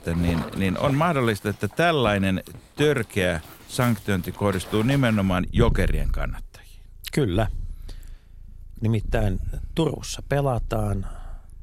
niin, niin on mahdollista, että tällainen törkeä sanktiointi kohdistuu nimenomaan jokerien kannattajiin. Kyllä. Nimittäin Turussa pelataan